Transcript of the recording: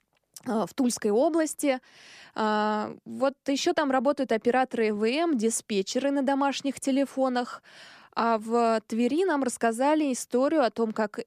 в Тульской области. Вот еще там работают операторы ВМ, диспетчеры на домашних телефонах. А в Твери нам рассказали историю о том, как